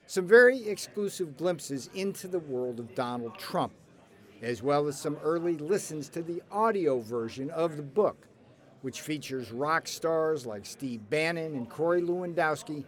some very exclusive glimpses into the world of Donald Trump. As well as some early listens to the audio version of the book, which features rock stars like Steve Bannon and Corey Lewandowski